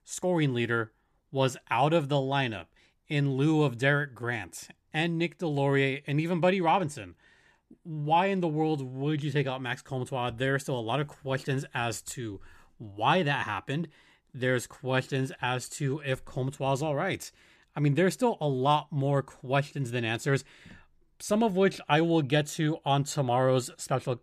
scoring leader was out of the lineup in lieu of Derek Grant and Nick DeLaurier and even Buddy Robinson? Why in the world would you take out Max Comtois? There are still a lot of questions as to why that happened. There's questions as to if Comtois is alright i mean there's still a lot more questions than answers some of which i will get to on tomorrow's special